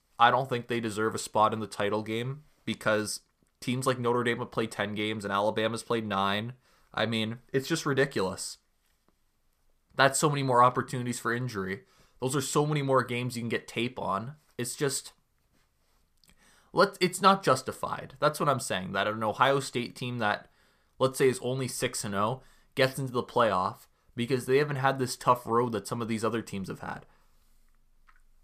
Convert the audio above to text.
I don't think they deserve a spot in the title game because teams like Notre Dame have played 10 games and Alabama's played nine. I mean, it's just ridiculous. That's so many more opportunities for injury. Those are so many more games you can get tape on. It's just. Let's, it's not justified. That's what I'm saying, that an Ohio State team that let's say it's only 6-0, gets into the playoff because they haven't had this tough road that some of these other teams have had.